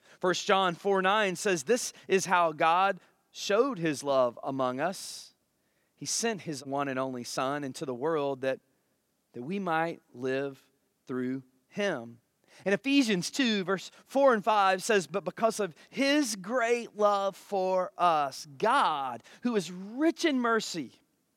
1 John 4 9 says, This is how God showed his love among us. He sent his one and only Son into the world that, that we might live through him. And Ephesians 2, verse 4 and 5 says, But because of his great love for us, God, who is rich in mercy,